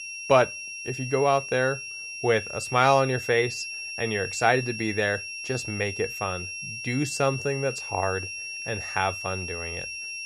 But if you go out there with a smile on your face and you're excited to be there, just make it fun. Do something that's hard and have fun doing it.